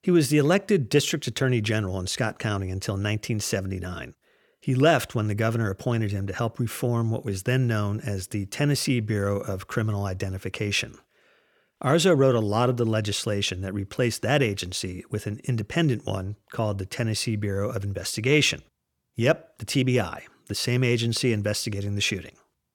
He was the elected District Attorney General in Scott County until 1979. He left when the governor appointed him to help reform what was then known as the Tennessee Bureau of Criminal Identification. Arzo wrote a lot of the legislation that replaced that agency with an independent one called the Tennessee Bureau of Investigation. Yep, the TBI, the same agency investigating the shooting.